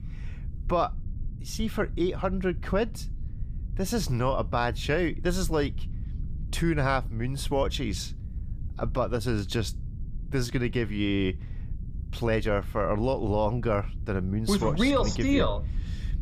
But you see, for eight hundred quid, this is not a bad shout. This is like two and a half moon swatches. But this is just this is going to give you pleasure for a lot longer than a moon With swatch. With real it's